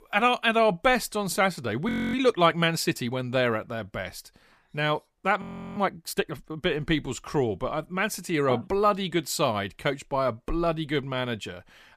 at our, at our best on saturday we looked like man city when they're at their best now that might stick a bit in people's craw but man city are a bloody good side coached by a bloody good manager